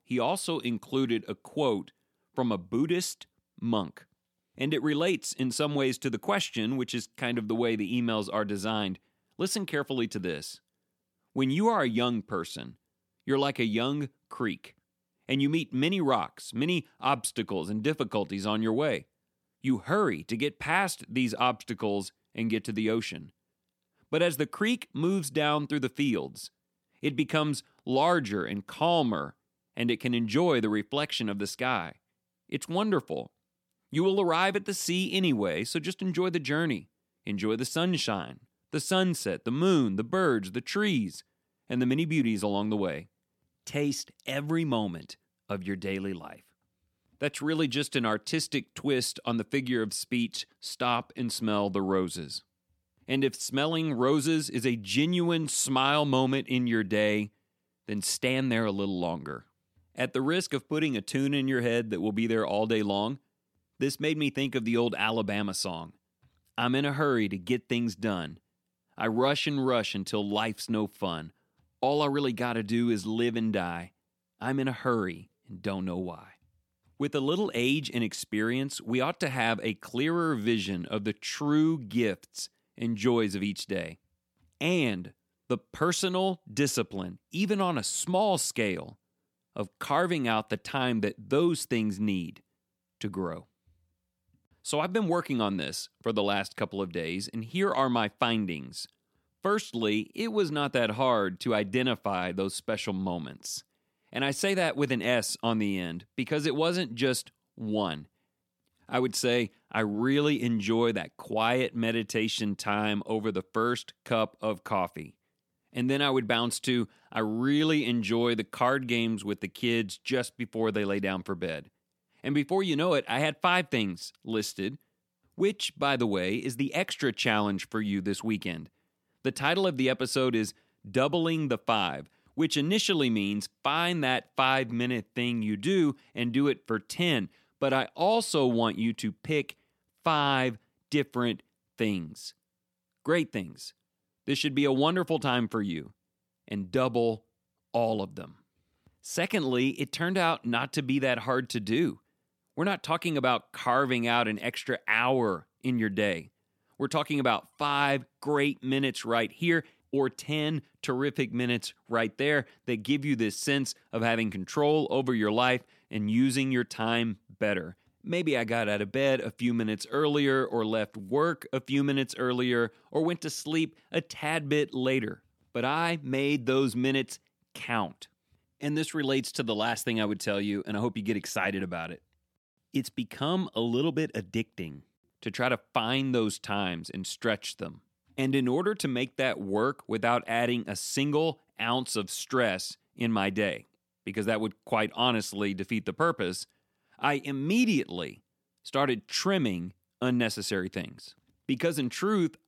he also included a quote from a Buddhist monk. And it relates in some ways to the question, which is kind of the way the emails are designed. Listen carefully to this When you are a young person, you're like a young creek, and you meet many rocks, many obstacles, and difficulties on your way. You hurry to get past these obstacles and get to the ocean. But as the creek moves down through the fields, it becomes larger and calmer, and it can enjoy the reflection of the sky. It's wonderful. You will arrive at the sea anyway, so just enjoy the journey. Enjoy the sunshine, the sunset, the moon, the birds, the trees, and the many beauties along the way. Taste every moment of your daily life. That's really just an artistic twist on the figure of speech stop and smell the roses. And if smelling roses is a genuine smile moment in your day, then stand there a little longer. At the risk of putting a tune in your head that will be there all day long, this made me think of the old Alabama song I'm in a hurry to get things done. I rush and rush until life's no fun. All I really gotta do is live and die. I'm in a hurry and don't know why. With a little age and experience, we ought to have a clearer vision of the true gifts. And joys of each day, and the personal discipline, even on a small scale, of carving out the time that those things need to grow. So I've been working on this for the last couple of days, and here are my findings. Firstly, it was not that hard to identify those special moments. And I say that with an S on the end because it wasn't just one. I would say, I really enjoy that quiet meditation time over the first cup of coffee. And then I would bounce to, I really enjoy the card games with the kids just before they lay down for bed. And before you know it, I had five things listed, which, by the way, is the extra challenge for you this weekend. The title of the episode is Doubling the Five, which initially means find that five minute thing you do and do it for 10. But I also want you to pick five different things. Great things. This should be a wonderful time for you. And double all of them. Secondly, it turned out not to be that hard to do. We're not talking about carving out an extra hour in your day, we're talking about five great minutes right here. Or 10 terrific minutes right there that give you this sense of having control over your life and using your time better. Maybe I got out of bed a few minutes earlier, or left work a few minutes earlier, or went to sleep a tad bit later, but I made those minutes count. And this relates to the last thing I would tell you, and I hope you get excited about it. It's become a little bit addicting to try to find those times and stretch them. And in order to make that work without adding a single ounce of stress in my day, because that would quite honestly defeat the purpose, I immediately started trimming unnecessary things. Because in truth,